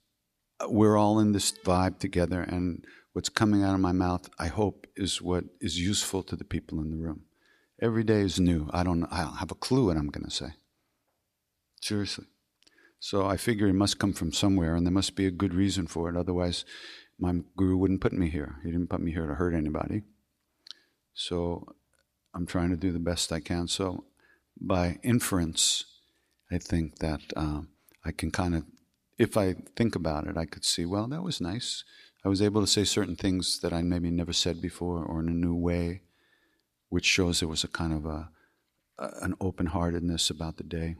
we 're all in this vibe together, and what 's coming out of my mouth, I hope is what is useful to the people in the room every day is new i don 't I don't have a clue what i 'm going to say seriously, so I figure it must come from somewhere, and there must be a good reason for it, otherwise, my guru wouldn't put me here he didn 't put me here to hurt anybody so I'm trying to do the best I can. So, by inference, I think that uh, I can kind of, if I think about it, I could see. Well, that was nice. I was able to say certain things that I maybe never said before, or in a new way, which shows there was a kind of a, a, an open heartedness about the day